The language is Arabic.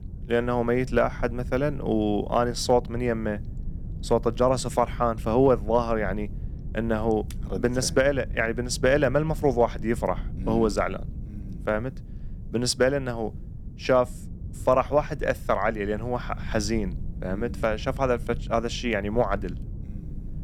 لانه ميت لاحد مثلا واني الصوت من يمه صوت الجرس وفرحان فهو الظاهر يعني انه بالنسبه له يعني بالنسبه له ما المفروض واحد يفرح وهو زعلان فهمت بالنسبه له انه شاف فرح واحد اثر عليه لانه هو حزين فهمت فشاف هذا هذا الشيء يعني مو عدل